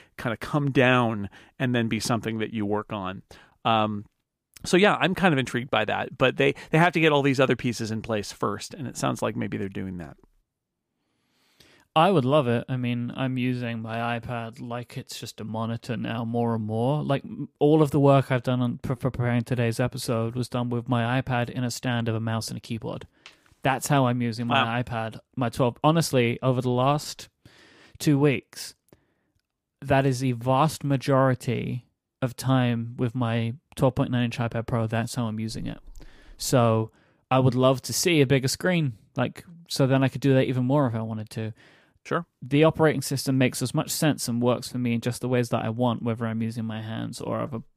kind of come down and then be something that you work on um so yeah i'm kind of intrigued by that but they, they have to get all these other pieces in place first and it sounds like maybe they're doing that i would love it i mean i'm using my ipad like it's just a monitor now more and more like all of the work i've done on for preparing today's episode was done with my ipad in a stand of a mouse and a keyboard that's how i'm using my wow. ipad my 12 honestly over the last two weeks that is the vast majority of time with my 12.9 inch iPad Pro, that's how I'm using it. So I would love to see a bigger screen, like, so then I could do that even more if I wanted to. Sure. The operating system makes as much sense and works for me in just the ways that I want, whether I'm using my hands or other